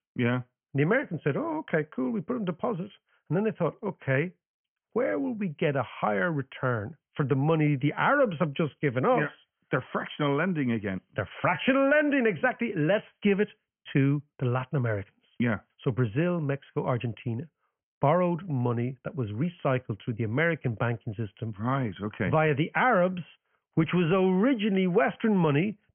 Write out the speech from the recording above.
Yeah. And the Americans said, Oh, okay, cool. We put it on deposit. And then they thought, okay, where will we get a higher return for the money the Arabs have just given us? Yeah. They're fractional lending again. They're fractional lending, exactly. Let's give it. To the Latin Americans. Yeah. So Brazil, Mexico, Argentina borrowed money that was recycled through the American banking system. Right. Okay. Via the Arabs, which was originally Western money